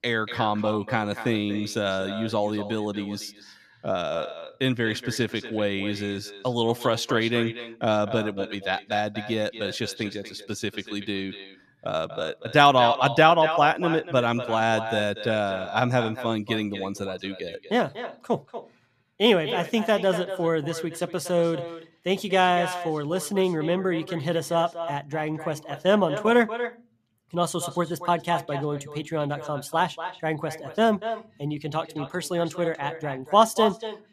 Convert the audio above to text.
air combo kind of things uh, use all the abilities uh, in very specific ways is a little frustrating uh, but it won't be that bad to get but it's just things you have to specifically do uh, but i doubt I'll, i doubt i'll platinum it but i'm glad that uh, i'm having fun getting the ones that i do get yeah cool anyway i think that does it for this week's episode thank you guys for listening remember you can hit us up at Dragon Quest FM on twitter you can also support this podcast by going to patreon.com slash dragonquestfm and you can talk to me personally on twitter at dragonquestin uh,